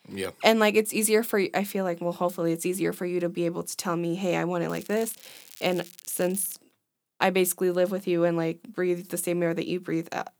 and like it's easier for you i feel like well hopefully it's easier for you to be able to tell me hey i want it like this and since i basically live with you and like breathe the same air that you breathe out,